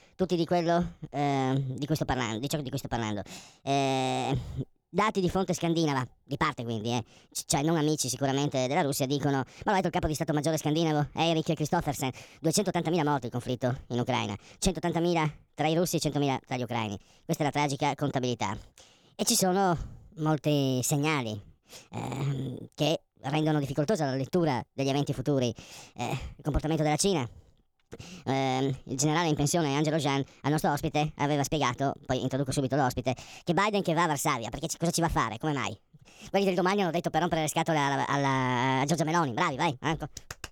tutti di quello eh, di questo parlando di ciò di cui sto parlando eh, dati di fonte scandinava di parte quindi è eh, cioè non amici sicuramente della Russia dicono ma lo ha detto il capo di stato maggiore scandinavo Erik Kristoffersen 280.000 morti il conflitto in Ucraina 180.000 tra i russi e 100.000 tra gli ucraini questa è la tragica contabilità e ci sono molti segnali eh, che rendono difficoltosa la lettura degli eventi futuri eh, il comportamento della Cina. Eh, il generale in pensione Angelo Jean, al nostro ospite, aveva spiegato. Poi introduco subito l'ospite, che Biden, che va a Varsavia, perché c- cosa ci va a fare? Come mai? Quelli del domani hanno detto per rompere le scatole. Alla, alla, a Giorgia Meloni. Bravi, vai,